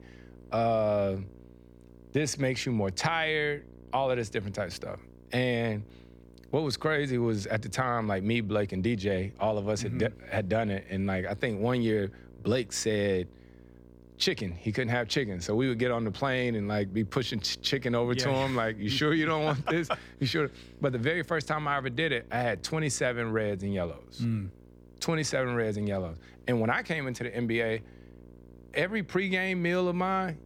this makes you more tired, all of this different type of stuff, and. What was crazy was at the time, like me, Blake, and DJ, all of us mm-hmm. had, d- had done it, and like I think one year Blake said chicken. He couldn't have chicken, so we would get on the plane and like be pushing ch- chicken over yeah. to him. Like, you sure you don't want this? You sure? But the very first time I ever did it, I had twenty-seven reds and yellows, mm. twenty-seven reds and yellows. And when I came into the NBA, every pregame meal of mine,